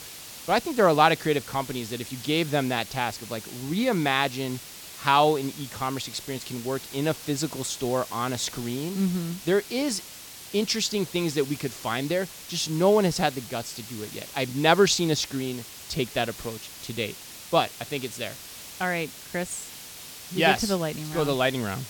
But I think there are a lot of creative companies that if you gave them that task of like reimagine how an e-commerce experience can work in a physical store on a screen, mm-hmm. there is Interesting things that we could find there. Just no one has had the guts to do it yet. I've never seen a screen take that approach to date. But I think it's there. All right, Chris. Yes. To the lightning Let's round? go to the lightning round.